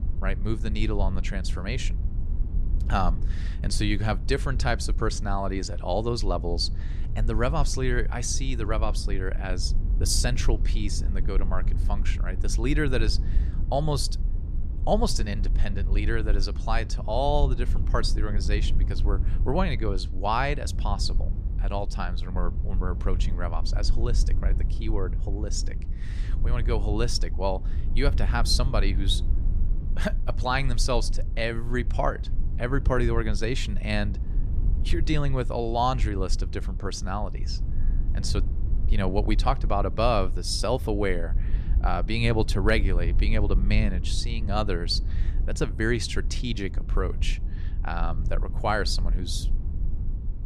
right move the needle on the transformation um, and so you have different types of personalities at all those levels and the revops leader i see the revops leader as the central piece in the go-to-market function right this leader that is almost almost an independent leader that is applied to all the different parts of the organization because we're we're wanting to go as wide as possible at all times, when we're when we're approaching RevOps as holistic, right? The keyword holistic. We want to go holistic. Well, you have to have somebody who's applying themselves to every part, every part of the organization, and you're dealing with a laundry list of different personalities. And so, you know, what we talked about above—the self-aware, uh, being able to regulate, being able to manage, seeing others—that's a very strategic approach um, that requires someone who's